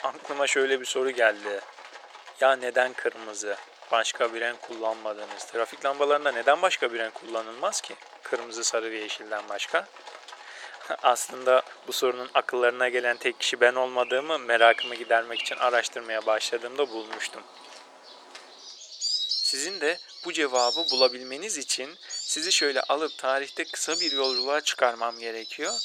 Aklıma şöyle bir soru geldi. Ya neden kırmızı? Başka bir renk kullanmadınız. Trafik lambalarında neden başka bir renk kullanılmaz ki? kırmızı, sarı ve yeşilden başka. Aslında bu sorunun akıllarına gelen tek kişi ben olmadığımı, merakımı gidermek için araştırmaya başladığımda bulmuştum. Sizin de bu cevabı bulabilmeniz için sizi şöyle alıp tarihte kısa bir yolculuğa çıkarmam gerekiyor.